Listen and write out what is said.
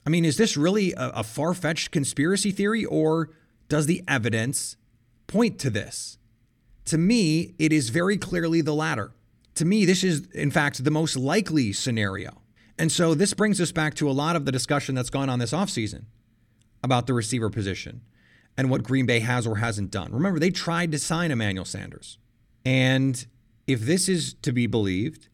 I mean, is this really a far fetched conspiracy theory or does the evidence point to this? To me, it is very clearly the latter. To me, this is, in fact, the most likely scenario. And so this brings us back to a lot of the discussion that's gone on this offseason about the receiver position and what Green Bay has or hasn't done. Remember, they tried to sign Emmanuel Sanders. And if this is to be believed,